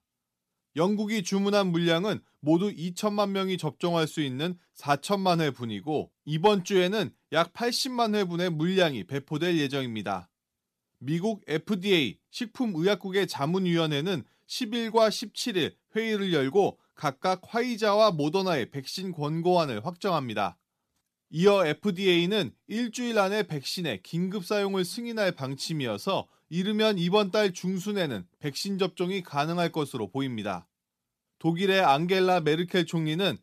영국이 주문한 물량은 모두 2천만 명이 접종할 수 있는 4천만 회분이고 이번 주에는 약 80만 회분의 물량이 배포될 예정입니다. 미국 FDA 식품의약국의 자문위원회는 10일과 17일 회의를 열고 각각 화이자와 모더나의 백신 권고안을 확정합니다. 이어 FDA는 일주일 안에 백신의 긴급 사용을 승인할 방침이어서 이르면 이번 달 중순에는 백신 접종이 가능할 것으로 보입니다. 독일의 안겔라 메르켈 총리는